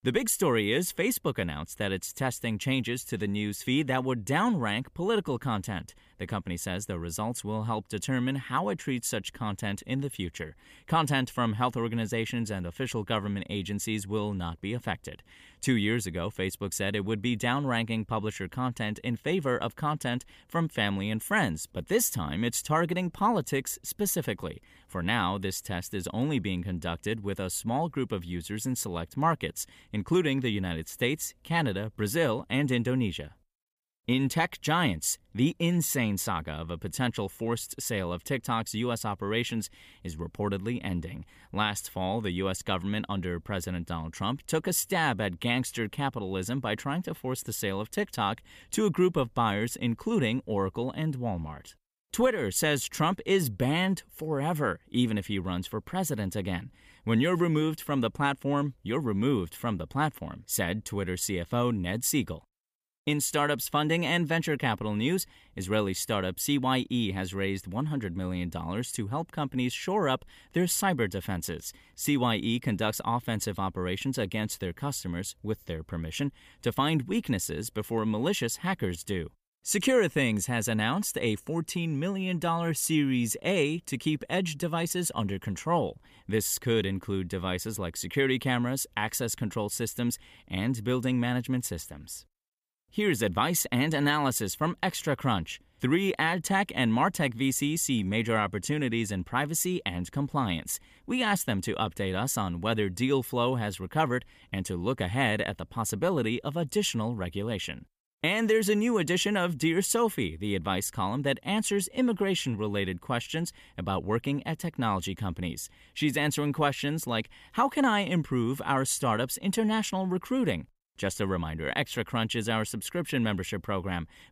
The big story is Facebook announced that it's testing changes to the news feed that would downrank political content. The company says the results will help determine how it treats such content in the future. Content from health organizations and official government agencies will not be affected. Two years ago, Facebook said it would be downranking publisher content in favor of content from family and friends, but this time it's targeting politics specifically. For now, this test is only being conducted with a small group of users in select markets, including the United States, Canada, Brazil, and Indonesia. In Tech Giants, the insane saga of a potential forced sale of TikTok's U.S. operations is reportedly ending. Last fall, the U.S. government under President Donald Trump took a stab at gangster capitalism by trying to force the sale of TikTok to a group of buyers, including Oracle and Walmart. Twitter says Trump is banned forever, even if he runs for president again. When you're removed from the platform, you're removed from the platform, said Twitter CFO Ned Siegel. In startups funding and venture capital news, Israeli startup CYE has raised $100 million to help companies shore up their cyber defenses. CYE conducts offensive operations against their customers, with their permission, to find weaknesses before malicious hackers do. SecuraThings has announced a $14 million Series A to keep edge devices under control. This could include devices like security cameras, access control systems, and building management systems. Here's advice and analysis from Extra Crunch. Three ad tech and martech VCs see major opportunities in privacy and compliance. We ask them to update us on whether deal flow has recovered and to look ahead at the possibility of additional regulation. And there's a new edition of Dear Sophie, the advice column that answers immigration related questions about working at technology companies. She's answering questions like How can I improve our startup's international recruiting? Just a reminder: Extra Crunch is our subscription membership program,